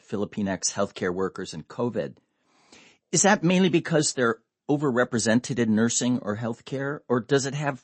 Filipinex healthcare workers and COVID. Is that mainly because they're overrepresented in nursing or healthcare? Or does it have